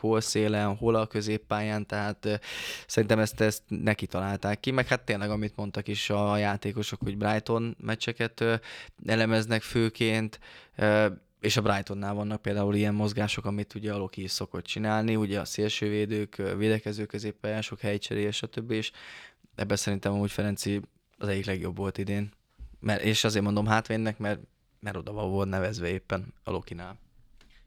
hol szélen, hol a középpályán, tehát szerintem ezt, ezt neki találták ki, meg hát tényleg, amit mondtak is a játékosok, hogy Brighton meccseket elemeznek főként, és a Brightonnál vannak például ilyen mozgások, amit ugye a Loki is szokott csinálni, ugye a szélsővédők, a védekezők és sok helycseré, és a többi, ebben szerintem amúgy Ferenci az egyik legjobb volt idén. Mert, és azért mondom hátvénnek, mert, mert oda van volt nevezve éppen a Lokinál.